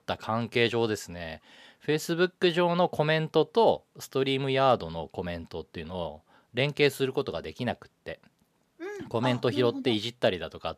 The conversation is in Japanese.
た関係上ですね Facebook 上のコメントとストリームヤードのコメントっていうのを連携することができなくってコメント拾っていじったりだとか